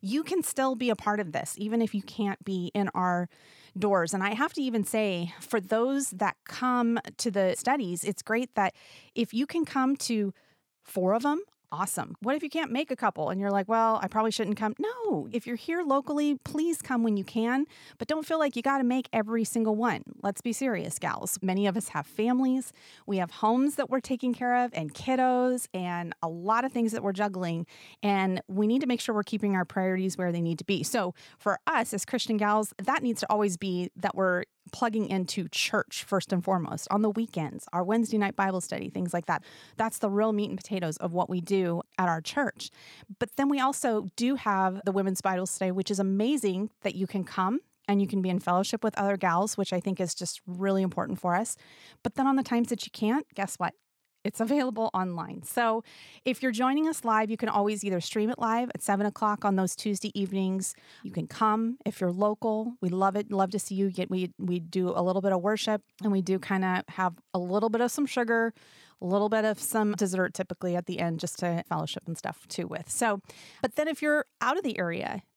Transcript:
you can still be a part of this, even if you can't be in our doors. And I have to even say, for those that come to the studies, it's great that if you can come to four of them, Awesome. What if you can't make a couple and you're like, well, I probably shouldn't come? No, if you're here locally, please come when you can, but don't feel like you got to make every single one. Let's be serious, gals. Many of us have families, we have homes that we're taking care of, and kiddos, and a lot of things that we're juggling. And we need to make sure we're keeping our priorities where they need to be. So for us as Christian gals, that needs to always be that we're plugging into church first and foremost on the weekends our Wednesday night bible study things like that that's the real meat and potatoes of what we do at our church but then we also do have the women's bible study which is amazing that you can come and you can be in fellowship with other gals which i think is just really important for us but then on the times that you can't guess what it's available online. So, if you're joining us live, you can always either stream it live at seven o'clock on those Tuesday evenings. You can come if you're local. We love it; love to see you. We we do a little bit of worship, and we do kind of have a little bit of some sugar, a little bit of some dessert typically at the end, just to fellowship and stuff too. With so, but then if you're out of the area,